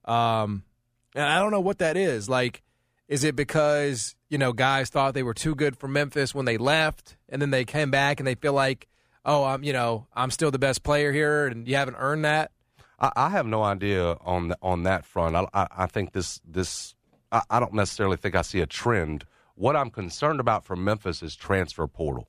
Um, and I don't know what that is. Like, is it because you know guys thought they were too good for memphis when they left and then they came back and they feel like oh i'm you know i'm still the best player here and you haven't earned that i, I have no idea on on that front i I, I think this this I, I don't necessarily think i see a trend what i'm concerned about for memphis is transfer portal